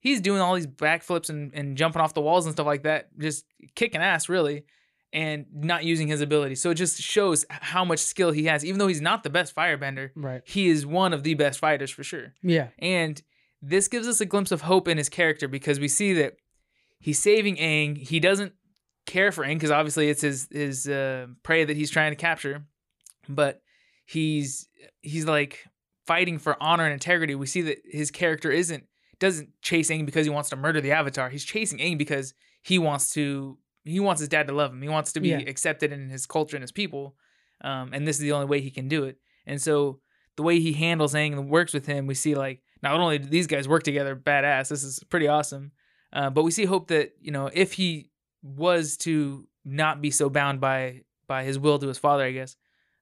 He's doing all these backflips and, and jumping off the walls and stuff like that, just kicking ass, really, and not using his ability. So it just shows how much skill he has, even though he's not the best firebender. Right. He is one of the best fighters for sure. Yeah. And this gives us a glimpse of hope in his character because we see that he's saving Aang. He doesn't care for Aang because obviously it's his his uh, prey that he's trying to capture, but. He's he's like fighting for honor and integrity. We see that his character isn't doesn't chase Aang because he wants to murder the Avatar. He's chasing Aang because he wants to he wants his dad to love him. He wants to be yeah. accepted in his culture and his people, um, and this is the only way he can do it. And so the way he handles Aang and works with him, we see like not only do these guys work together badass. This is pretty awesome. Uh, but we see hope that you know if he was to not be so bound by by his will to his father, I guess.